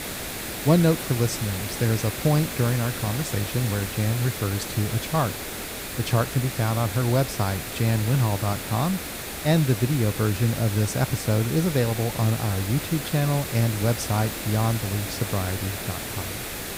One note for listeners there is a point during our conversation where Jan refers to a chart. The chart can be found on her website, janwinhall.com, and the video version of this episode is available on our YouTube channel and website, beyondbeliefsobriety.com.